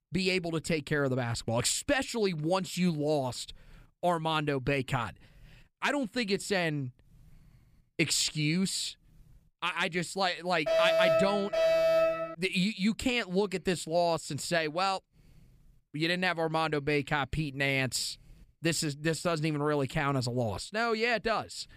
be able to take care of the basketball, especially once you lost Armando Baycott. I don't think it's an excuse. I, I just like like I, I don't. You can't look at this loss and say, "Well, you didn't have Armando Baycott, Pete Nance. This is this doesn't even really count as a loss." No, yeah, it does,